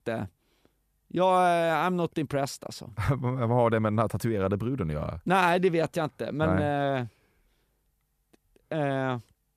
Jag, I'm not impressed alltså. Vad har det med den här tatuerade bruden att göra? Nej, det vet jag inte. Men...